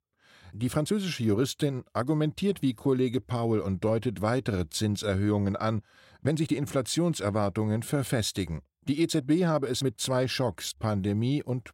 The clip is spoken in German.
Die französische Juristin argumentiert, wie Kollege Powell, und deutet weitere Zinserhöhungen an, wenn sich die Inflationserwartungen verfestigen. Die EZB habe es mit zwei Schocks, Pandemie und